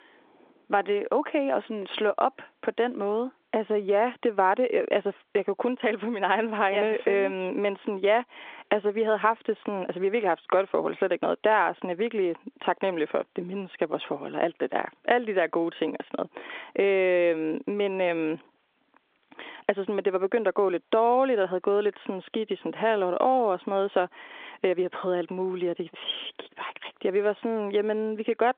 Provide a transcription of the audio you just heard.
var det okay at sådan slå op på den måde? Altså ja, det var det. Altså, jeg kan jo kun tale på min egen ja, vej. Øhm, men sådan ja, altså vi havde haft det sådan, altså vi har virkelig haft et godt forhold, slet ikke noget der, sådan jeg er virkelig taknemmelig for det menneske, vores forhold og alt det der. Alle de der gode ting og sådan noget. Øhm, men, øhm, altså sådan, men det var begyndt at gå lidt dårligt, og der havde gået lidt sådan skidt i sådan et halvt år og sådan noget, så, vi har prøvet alt muligt, og det gik bare ikke rigtigt. Ja, vi var sådan, jamen, vi kan